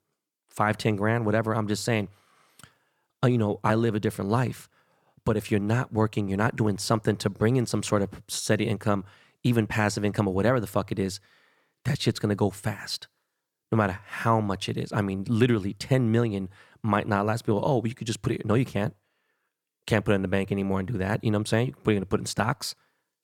Five, 10 grand, whatever, I'm just saying. You know, I live a different life. But if you're not working, you're not doing something to bring in some sort of steady income, even passive income or whatever the fuck it is, that shit's going to go fast. No matter how much it is, I mean, literally ten million might not last. People, oh, well, you could just put it. No, you can't. Can't put it in the bank anymore and do that. You know what I'm saying? We're gonna put, it in, put it in stocks.